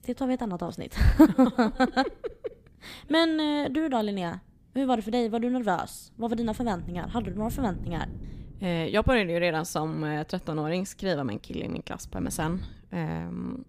det tar vi ett annat avsnitt. Men du då Linnea? hur var det för dig, var du nervös? Vad var dina förväntningar? Hade du några förväntningar? Jag började ju redan som 13-åring skriva med en kille i min klass på MSN.